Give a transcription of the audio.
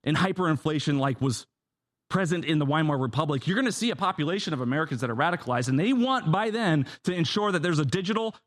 and hyperinflation like was present in the Weimar Republic, you're going to see a population of Americans that are radicalized. And they want by then to ensure that there's a digital